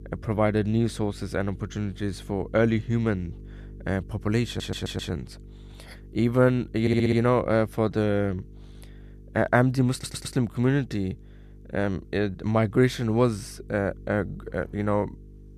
uh, provided new sources and opportunities for early human uh, populations, even you know uh, for the am the Muslim community, um, it, migration was, uh, a, a, you know,